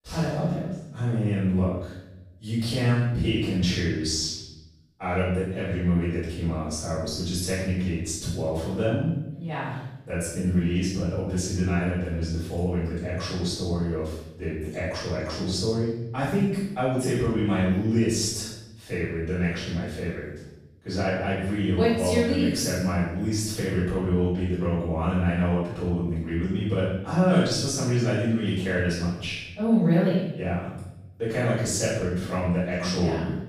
out of all those? I mean, look, you can pick and choose out of the every movie that came out, Star Wars, which is technically it's 12 of them. Yeah. That's been released. But obviously, the nine of them is the following the actual story of the, the actual, actual story. I think I would say probably my least favorite than actually my favorite. 'Cause I, I really love What's all of them least? except my least favorite probably will be the Rogue One. And I know a people wouldn't agree with me, but I don't know, just for some reason I didn't really care as much. Oh, really? Yeah. They're kinda of like a separate from the actual